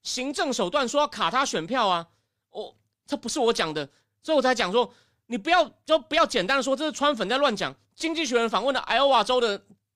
行政手段说要卡他选票啊！我、哦，这不是我讲的，所以我才讲说，你不要就不要简单的说这是川粉在乱讲。经济学人访问了爱奥瓦州的